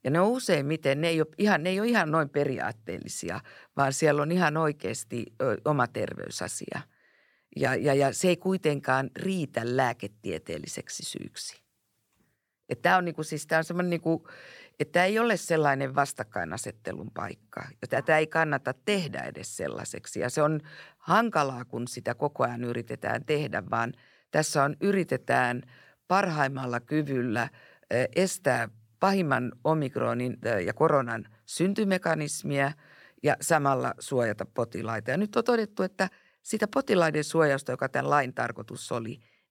Ja ne on useimmiten, ne ei, ole ihan, ne ei ole ihan noin periaatteellisia, vaan siellä on ihan oikeasti oma terveysasia. Ja, ja, ja se ei kuitenkaan riitä lääketieteelliseksi syyksi. tämä on niinku, siis semmoinen... Niinku, että tämä ei ole sellainen vastakkainasettelun paikka. Ja tätä ei kannata tehdä edes sellaiseksi. Ja se on hankalaa, kun sitä koko ajan yritetään tehdä, vaan tässä on yritetään parhaimmalla kyvyllä estää pahimman omikronin ja koronan syntymekanismia ja samalla suojata potilaita. Ja nyt on todettu, että sitä potilaiden suojausta, joka tämän lain tarkoitus oli,